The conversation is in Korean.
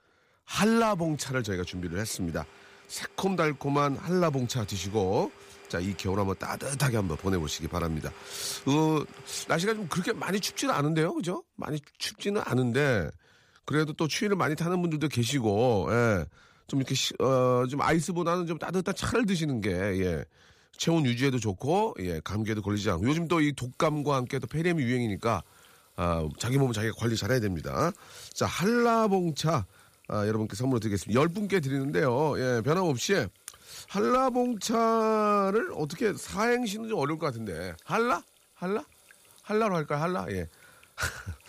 한라봉차를 저희가 준비를 했습니다. 새콤달콤한 한라봉차 드시고 자이 겨울 한번 따뜻하게 한번 보내보시기 바랍니다. 어, 날씨가 좀 그렇게 많이 춥지는 않은데요, 그죠? 많이 춥지는 않은데 그래도 또 추위를 많이 타는 분들도 계시고 예, 좀 이렇게 시, 어, 좀 아이스보다는 좀 따뜻한 차를 드시는 게 예, 체온 유지에도 좋고 예, 감기에도 걸리지 않고 요즘 또이 독감과 함께 또 폐렴이 유행이니까 어, 자기 몸은 자기 가 관리 잘해야 됩니다. 자한라봉차 아, 여러분께 선물 드리겠습니다. 열분께 드리는데요. 예, 변함없이 한라봉차를 어떻게 사행시는지 어려울 것 같은데. 한라, 한라, 한라로 할까요? 한라. 예,